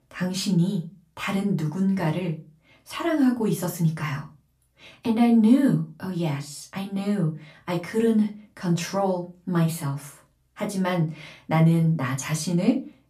당신이 다른 누군가를 사랑하고 있었으니까요. And I knew, oh yes, I knew I couldn't control myself. 하지만 나는 나 자신을